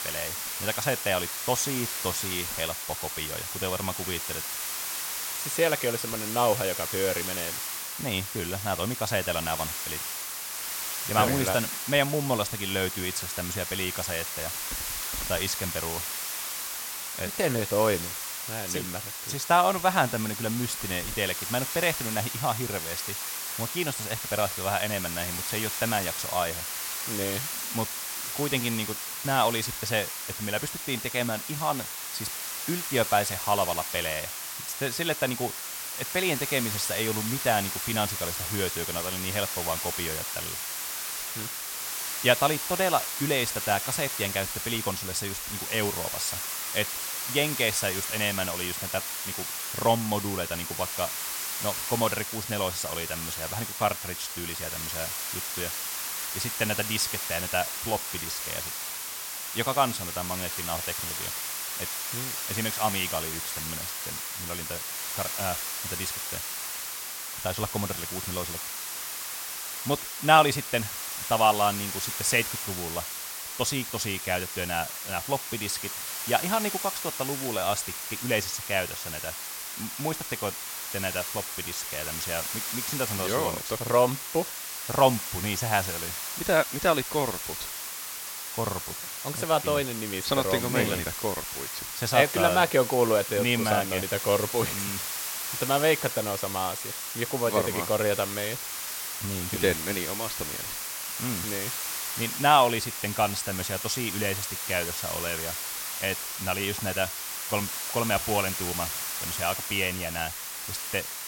pelejä. Ja näitä kasetteja oli tosi, tosi helppo kopioida, kuten varmaan kuvittelet. Siis sielläkin oli semmoinen nauha, joka pyöri menee. Niin, kyllä. Nämä toimii kaseteilla nämä vanhat pelit. Ja mä se muistan, hyvä. meidän mummolastakin löytyy itse asiassa tämmöisiä pelikaseetteja. Tai iskenperua. Et... Miten ne toimii? Mä en si- ymmärrä kyllä. Siis tämä on ollut vähän tämmöinen kyllä mystinen itsellekin. Mä en ole perehtynyt näihin ihan hirveesti. Mua kiinnostaisi ehkä perehtyä vähän enemmän näihin, mutta se ei ole tämän jakso aihe. Nee. Mutta kuitenkin niinku, nämä oli sitten se, että meillä pystyttiin tekemään ihan siis yltiöpäisen halvalla pelejä. Sille, että niinku, et pelien tekemisessä ei ollut mitään niinku, finanssikallista hyötyä, kun ne oli niin helppo vaan kopioida tälle. Hm. Ja tämä oli todella yleistä tämä kasettien käyttö pelikonsolissa just niinku Euroopassa. Et Jenkeissä just enemmän oli just näitä niinku, rom niinku vaikka no, Commodore 64 oli tämmöisiä vähän niin kuin cartridge-tyylisiä tämmöisiä juttuja. Ja sitten näitä diskettejä, näitä floppidiskejä sitten, joka kanssa on tätä magneettinauhateknologiaa. Hmm. Esimerkiksi Amiga oli yksi tämmöinen sitten, millä oli niitä kar- äh, näitä diskettejä. Taisi olla Commodore 64 Mutta nämä oli sitten tavallaan niin kuin sitten 70-luvulla tosi tosi käytettyä nämä floppidiskit. Ja ihan niin kuin 2000-luvulle asti ke- yleisessä käytössä näitä, muistatteko te näitä floppidiskejä tämmöisiä, miksi niitä sanotaan Joo, Romppu. Romppu, niin sehän se oli. Mitä, mitä, oli korput? Korput. Onko se vaan toinen nimi? Sanottiinko meillä niin. niitä korpuiksi? Se ei, kyllä mäkin on kuullut, että jotkut niin saivat niitä korpuiksi. Mm. Mutta mä veikkaan, että ne on sama asia. Joku voi jotenkin korjata meidät. Niin, kyllä. Miten meni omasta mielestä? Mm. Niin. Niin, nämä oli sitten kans tämmöisiä tosi yleisesti käytössä olevia. Että nämä oli just näitä kolme, puolentuuma, ja puolen tuuma, tämmöisiä aika pieniä nämä. Ja sitten,